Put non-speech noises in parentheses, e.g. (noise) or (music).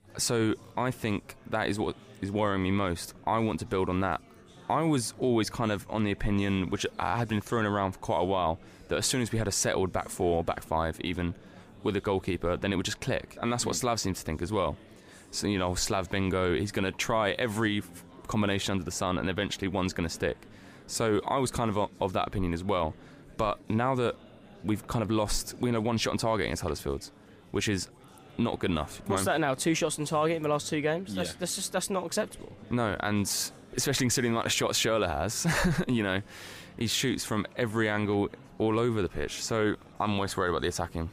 So I think that is what is worrying me most. I want to build on that. I was always kind of on the opinion, which I had been thrown around for quite a while, that as soon as we had a settled back four, back five, even with a goalkeeper then it would just click and that's what Slav seems to think as well so you know Slav bingo he's going to try every f- combination under the sun and eventually one's going to stick so I was kind of a- of that opinion as well but now that we've kind of lost we know one shot on target against Huddersfield which is not good enough what's right. that now two shots on target in the last two games that's, yeah. that's just that's not acceptable no and especially considering like, the amount of shots Scholler has (laughs) you know he shoots from every angle all over the pitch so I'm always worried about the attacking